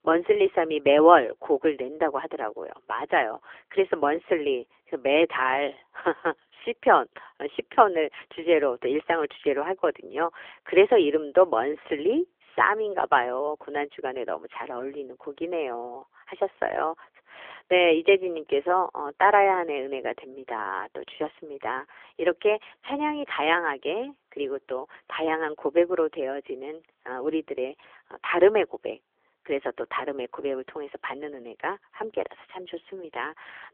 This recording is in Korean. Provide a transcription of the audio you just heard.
먼슬리 쌈이 매월 곡을 낸다고 하더라고요. 맞아요. 그래서 먼슬리 매달 시편 시편을 주제로 또 일상을 주제로 하거든요. 그래서 이름도 먼슬리. 쌈인가봐요. 고난 주간에 너무 잘 어울리는 곡이네요. 하셨어요. 네, 이재진님께서어 따라야 하는 은혜가 됩니다. 또 주셨습니다. 이렇게 찬양이 다양하게 그리고 또 다양한 고백으로 되어지는 어, 우리들의 다름의 고백. 그래서 또 다름의 고백을 통해서 받는 은혜가 함께라서 참 좋습니다.